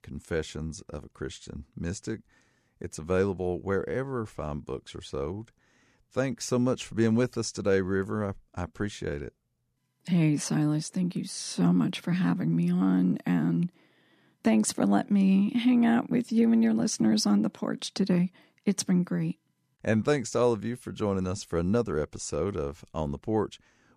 Confessions of a Christian Mystic. It's available wherever fine books are sold. Thanks so much for being with us today, River. I, I appreciate it. Hey, Silas. Thank you so much for having me on. And. Thanks for letting me hang out with you and your listeners on the porch today. It's been great. And thanks to all of you for joining us for another episode of On the Porch.